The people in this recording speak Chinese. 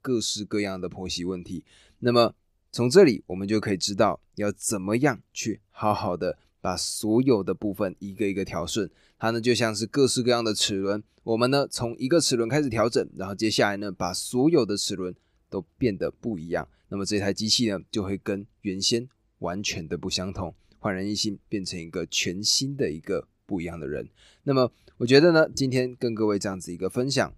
各式各样的婆媳问题。那么。从这里，我们就可以知道要怎么样去好好的把所有的部分一个一个调顺。它呢就像是各式各样的齿轮，我们呢从一个齿轮开始调整，然后接下来呢把所有的齿轮都变得不一样，那么这台机器呢就会跟原先完全的不相同，焕然一新，变成一个全新的一个不一样的人。那么我觉得呢，今天跟各位这样子一个分享